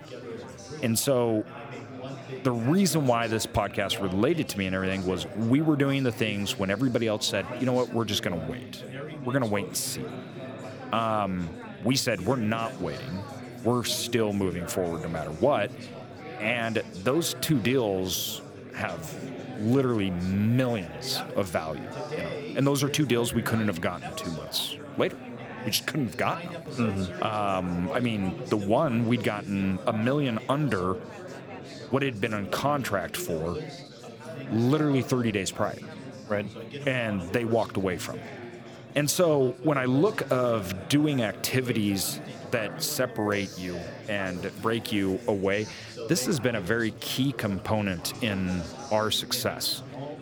And so the reason why this podcast related to me and everything was we were doing the things when everybody else said, you know what, we're just going to wait. We're going to wait and see. Um, we said, we're not waiting. We're still moving forward no matter what. And those two deals have literally millions of value in them. And those are two deals we couldn't have gotten two months later. We just couldn't have gotten them. Mm-hmm. Um, I mean, the one we'd gotten a million under what had been on contract for literally 30 days prior. Right. And they walked away from it. And so when I look of doing activities that separate you and break you away this has been a very key component in our success